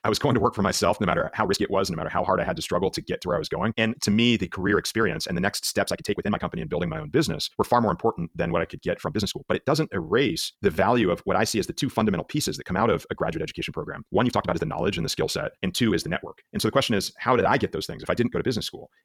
I was going to work for myself, no matter how risky it was, and no matter how hard I had to struggle to get to where I was going. And to me, the career experience and the next steps I could take within my company and building my own business were far more important than what I could get from business school. But it doesn't erase the value of what I see as the two fundamental pieces that come out of a graduate education program. One, you've talked about, is the knowledge and the skill set, and two is the Network. And so the question is, how did I get those things if I didn't go to business school?